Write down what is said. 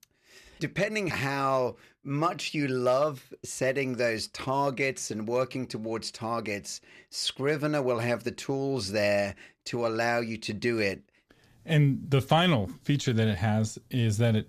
Depending how much you love setting those targets and working towards targets, Scrivener will have the tools there to allow you to do it. And the final feature that it has is that it